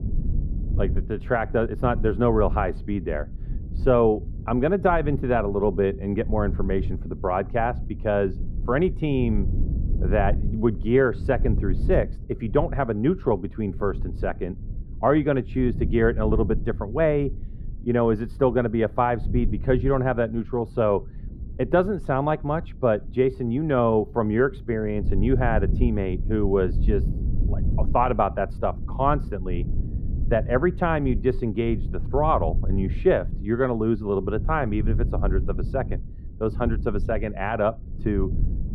like the, the track, it's not, there's no real high speed there. So I'm going to dive into that a little bit and get more information for the broadcast. Because for any team that would gear second through sixth, if you don't have a neutral between first and second, are you going to choose to gear it in a little bit different way? You know, is it still going to be a five speed because you don't have that neutral? So it doesn't sound like much, but Jason, you know, from your experience, and you had a teammate who was just, like I thought about that stuff constantly that every time you disengage the throttle and you shift you're going to lose a little bit of time even if it's a hundredth of a second those hundreds of a second add up to